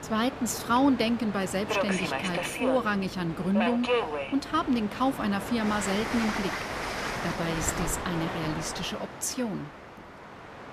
Zweitens, Frauen denken bei Selbstständigkeit vorrangig an Gründung und haben den Kauf einer Firma selten im Blick. Dabei ist dies eine realistische Option.